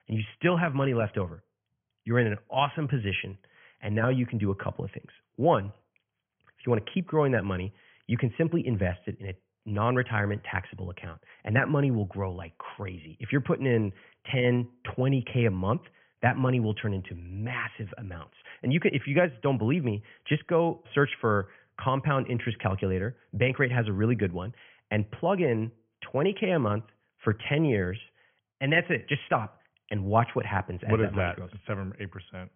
and you still have money left over. You're in an awesome position and now you can do a couple of things. One, if you want to keep growing that money, you can simply invest it in a non-retirement taxable account and that money will grow like crazy. If you're putting in 10, 20k a month, that money will turn into massive amounts. And you can if you guys don't believe me, just go search for compound interest calculator. Bankrate has a really good one and plug in 20k a month for 10 years and that's it. Just stop and watch what happens as that money grows. What is